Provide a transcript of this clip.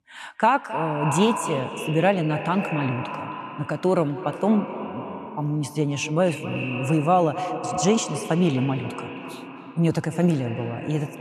Как дети собирали на танк малютка, на котором потом, по-моему, если я не ошибаюсь, воевала женщина с фамилией малютка. У нее такая фамилия была. И этот